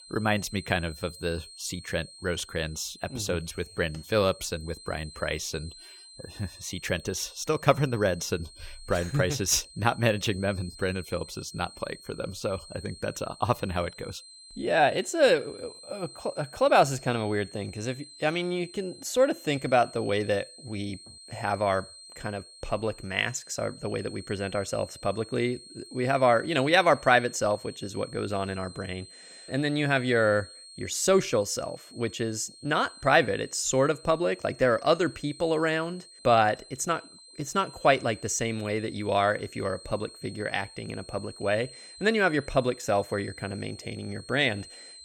it reminds me kind of of the C. Trent Rosecrans episodes mm-hmm. with Brandon Phillips and with Brian Price. And C. Trent is still covering the Reds, and Brian Price is not managing them, and Brandon Phillips is not playing for them. So I think that's often how it goes. Yeah, it's a, a clubhouse is kind of a weird thing because if, I mean, you can sort of think about the way that we have our kind of public masks are the way that we present ourselves publicly. We have our, you know, we have our private self, which is what goes on in our brain. And then you have your, your social self, which is not private. It's sort of public. Like there are other people around, but it's not, it's not quite like the same way that you are if you are a public figure acting in a public way. And then you have your public self where you're kind of maintaining your brand.